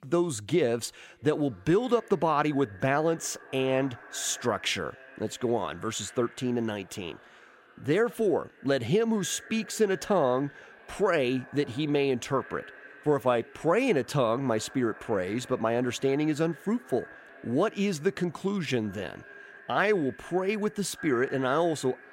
those gifts that will build up the body with balance and structure. Let's go on, verses 13 and 19. Therefore, let him who speaks in a tongue pray that he may interpret. For if I pray in a tongue, my spirit prays, but my understanding is unfruitful. What is the conclusion then? I will pray with the spirit and I also